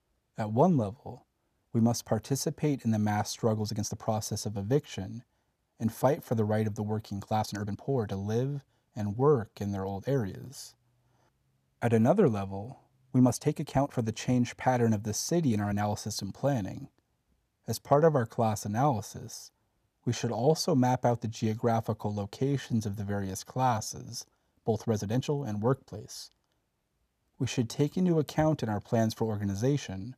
At one level, we must participate in the mass struggles against the process of eviction and fight for the right of the working class and urban poor to live and work in their old areas. At another level, we must take account for the change pattern of the city in our analysis and planning. As part of our class analysis, we should also map out the geographical locations of the various classes. Both residential and workplace. We should take into account in our plans for organization,